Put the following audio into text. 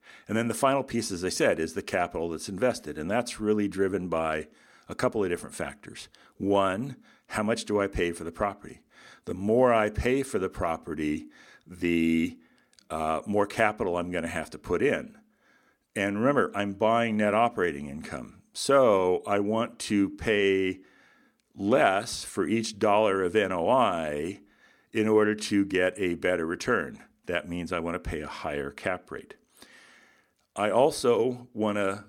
And then the final piece, as I said, is the capital that's invested. And that's really driven by a couple of different factors. One, how much do I pay for the property? The more I pay for the property, the uh, more capital I'm going to have to put in. And remember, I'm buying net operating income. So I want to pay less for each dollar of NOI in order to get a better return. That means I want to pay a higher cap rate. I also want to